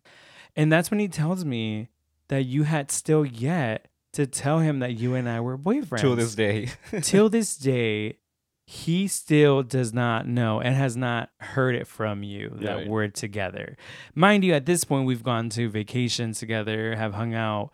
And that's when he tells me that you had still yet to tell him that you and I were boyfriends till this day till this day. He still does not know and has not heard it from you that we're together. Mind you, at this point, we've gone to vacations together, have hung out